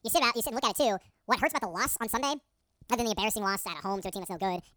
you sit about you sit and look at it too. What hurts about the loss on Sunday, other than the embarrassing loss at a home to a team that's no good,